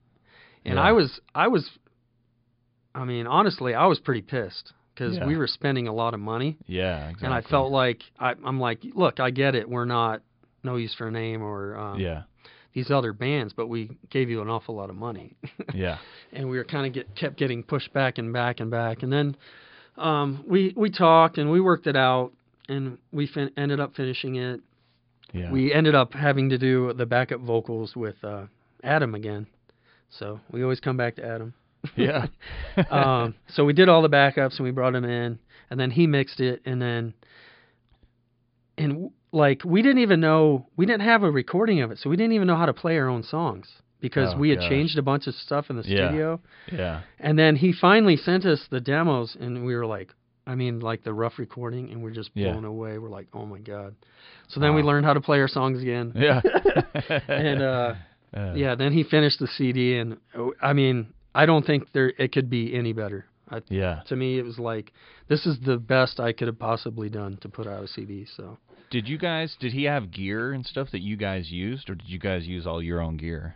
And yeah. I was I was I mean, honestly, I was pretty pissed. Because yeah. we were spending a lot of money, yeah, exactly. And I felt like I, I'm like, look, I get it. We're not no use for a name or um, yeah, these other bands, but we gave you an awful lot of money, yeah. And we were kind of get kept getting pushed back and back and back. And then um, we we talked and we worked it out and we fin- ended up finishing it. Yeah. We ended up having to do the backup vocals with uh, Adam again, so we always come back to Adam. yeah. um. So we did all the backups and we brought him in and then he mixed it. And then, and w- like we didn't even know, we didn't have a recording of it. So we didn't even know how to play our own songs because oh, we had gosh. changed a bunch of stuff in the studio. Yeah. yeah. And then he finally sent us the demos and we were like, I mean, like the rough recording and we we're just blown yeah. away. We we're like, oh my God. So then wow. we learned how to play our songs again. Yeah. and uh, yeah. yeah, then he finished the CD and I mean, I don't think there it could be any better. I, yeah, to me it was like this is the best I could have possibly done to put out a CD. So, did you guys? Did he have gear and stuff that you guys used, or did you guys use all your own gear?